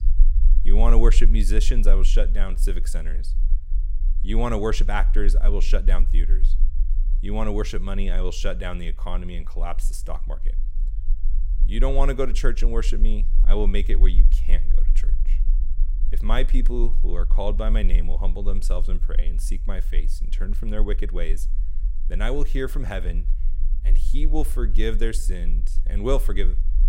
You want to worship musicians? I will shut down civic centers. You want to worship actors, I will shut down theaters. You want to worship money, I will shut down the economy and collapse the stock market. You don't want to go to church and worship me, I will make it where you can't go to church. If my people who are called by my name will humble themselves and pray and seek my face and turn from their wicked ways, then I will hear from heaven and he will forgive their sins and will forgive